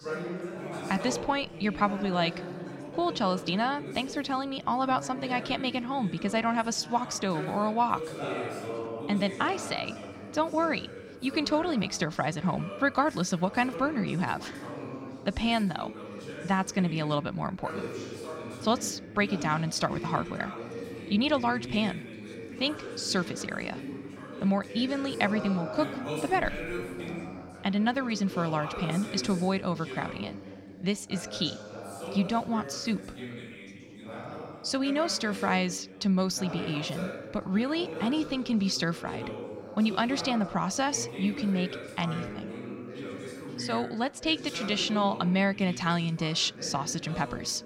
At this point, you're probably like, "Cool, Celestina, thanks for telling me all about something I can't make at home because I don't have a wok stove or a wok." And then I say, "Don't worry, you can totally make stir fries at home, regardless of what kind of burner you have." The pan, though, that's going to be a little bit more important. So let's break it down and start with the hardware. You need a large pan. Think surface area. The more evenly everything will cook, the better. And another reason for a large pan is to avoid overcrowding it. This is key. You don't want soup. So we know stir fries to mostly be Asian, but really anything can be stir fried. When you understand the process, you can make anything. So let's take the traditional American Italian dish, sausage and peppers.